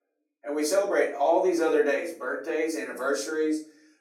and we celebrate all these other days birthdays anniversaries